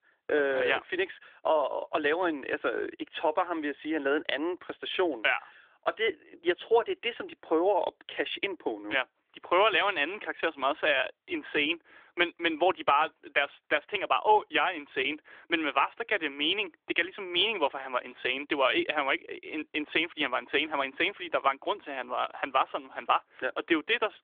okay, ja. Phoenix og, og laver en, altså ikke topper ham, vil jeg sige, han lavede en anden præstation. Ja. Og det, jeg tror, det er det, som de prøver at cash ind på nu. Ja. De prøver at lave en anden karakter, som også er insane. Men, men hvor de bare, deres, deres ting er bare, åh, jeg er insane. Men med Vars, der gav det mening. Det gav ligesom mening, hvorfor han var insane. Det var, han var ikke insane, fordi han var insane. Han var insane, fordi der var en grund til, at han var, han var sådan, han var. Ja. Og det er jo det, der